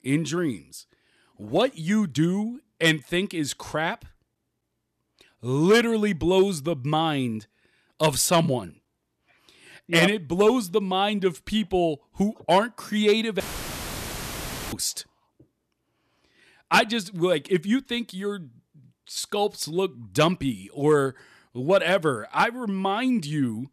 in dreams what you do and think is crap literally blows the mind of someone Yep. And it blows the mind of people who aren't creative most. I just like if you think your sculpts look dumpy or whatever, I remind you